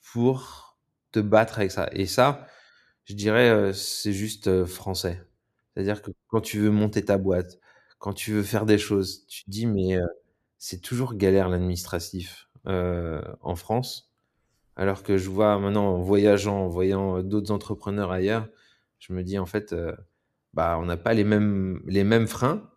pour te battre avec ça. Et ça, je dirais c'est juste français, c'est à dire que quand tu veux monter ta boîte, quand tu veux faire des choses, tu te dis mais c'est toujours galère l'administratif euh, en France. Alors que je vois maintenant en voyageant, en voyant d'autres entrepreneurs ailleurs, je me dis en fait, euh, bah on n'a pas les mêmes, les mêmes freins,